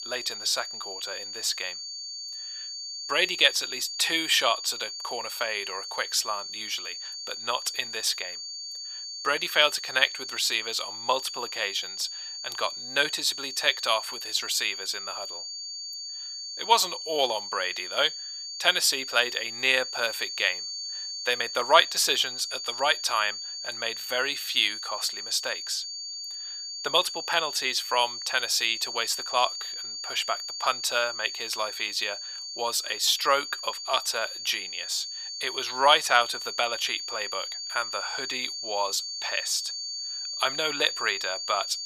late in the second quarter in this game Brady gets at least two shots at a corner fade or a quick slant, usually, but not in this game. Brady failed to connect with receivers on multiple occasions and got noticeably ticked off with his receivers in the huddle. It wasn't all on Brady, though. Tennessee played a near perfect game. They made the right decisions at the right time and made very few costly mistakes. The multiple penalties from Tennessee to waste the clock and push back the punter, make his life easier. Was a stroke of utter genius. It was right out of the Belichick playbook, and the hoodie was pissed. I'm no lip reader, but